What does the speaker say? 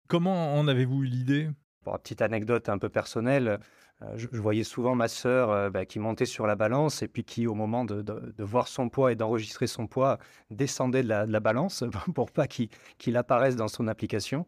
Comment en avez-vous eu l'idée Pour bon, une petite anecdote un peu personnelle, je, je voyais souvent ma sœur bah, qui montait sur la balance et puis qui, au moment de, de, de voir son poids et d'enregistrer son poids, descendait de la, de la balance pour ne pas qu'il, qu'il apparaisse dans son application.